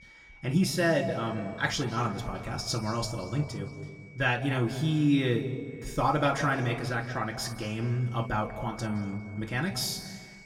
And he said, um, actually not on this podcast, somewhere else that I'll link to, that, you know, he thought about trying to make a Zachtronics game about quantum mechanics.